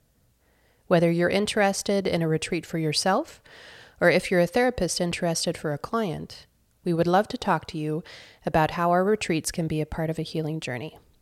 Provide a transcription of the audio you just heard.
Whether you're interested in a retreat for yourself, or if you're a therapist interested for a client, we would love to talk to you about how our retreats can be a part of a healing journey.